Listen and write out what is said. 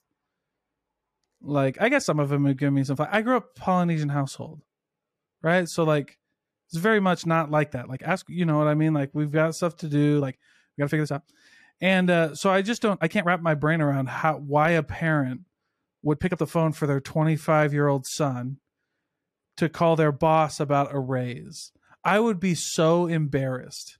like I guess some of them would give me some. Fl- I grew up Polynesian household, right? So like it's very much not like that. Like ask you know what I mean? Like we've got stuff to do. Like we got to figure this out. And uh, so I just don't, I can't wrap my brain around how, why a parent would pick up the phone for their 25 year old son to call their boss about a raise. I would be so embarrassed.